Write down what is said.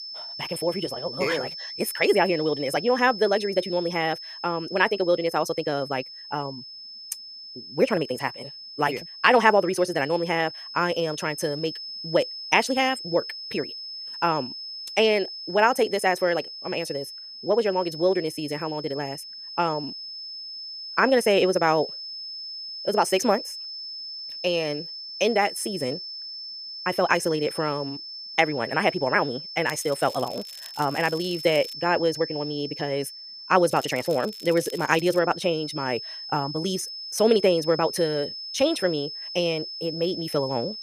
back and forth. You're just like, oh no, oh, yeah. yeah. like it's crazy out here in the wilderness. Like you don't have the luxuries that you normally have. Um, when I think of wilderness, I also think of like. Um, we're trying to make things happen. Like, yeah. I don't have all the resources that I normally have. I am trying to make what Ashley have work, period. Um, and what I'll take this as for like I'm gonna answer this. What was your longest wilderness season? How long did it last? Um, I'm gonna say it was about it was about six months and in that season i felt isolated from everyone and i had people around me and i still felt alone um, and i believe that god was working on me because i was about to transform there was my ideas were about to change my um, beliefs so many things were about to change for me and it made me feel alone